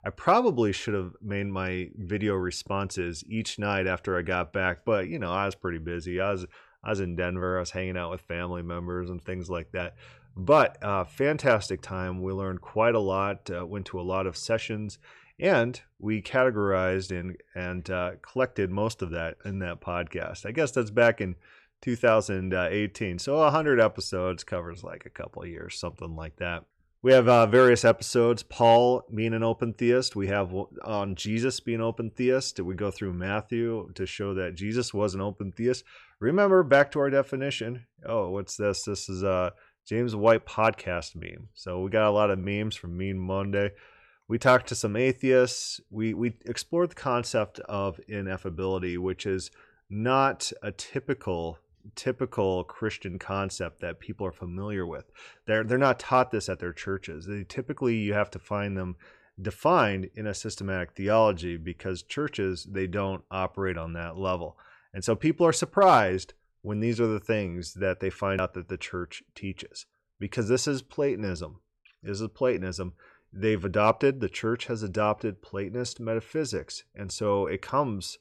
I probably should have made my video responses each night after I got back. But you know, I was pretty busy. I was i was in denver i was hanging out with family members and things like that but uh, fantastic time we learned quite a lot uh, went to a lot of sessions and we categorized in, and uh, collected most of that in that podcast i guess that's back in 2018 so 100 episodes covers like a couple of years something like that we have uh, various episodes. Paul being an open theist. We have on um, Jesus being open theist. Did we go through Matthew to show that Jesus was an open theist? Remember, back to our definition. Oh, what's this? This is a James White podcast meme. So we got a lot of memes from Mean Monday. We talked to some atheists. We we explored the concept of ineffability, which is not a typical. Typical Christian concept that people are familiar with. They're they're not taught this at their churches. They, typically, you have to find them defined in a systematic theology because churches they don't operate on that level. And so people are surprised when these are the things that they find out that the church teaches because this is Platonism. This is Platonism. They've adopted the church has adopted Platonist metaphysics, and so it comes